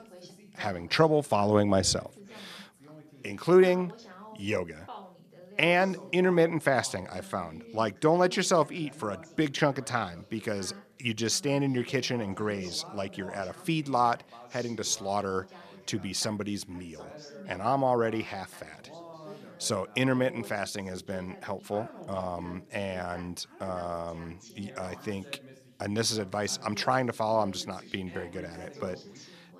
having trouble following myself, including yoga and intermittent fasting. I found like, don't let yourself eat for a big chunk of time because you just stand in your kitchen and graze like you're at a feedlot heading to slaughter to be somebody's meal. And I'm already half fat. So intermittent fasting has been helpful, um, and um, I think, and this is advice I'm trying to follow. I'm just not being very good at it. But